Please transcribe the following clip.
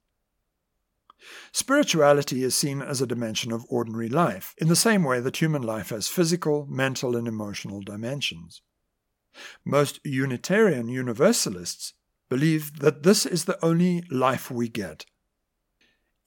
Spirituality is seen as a dimension of ordinary life, in the same way that human life has physical, mental, and emotional dimensions. Most Unitarian Universalists Believe that this is the only life we get.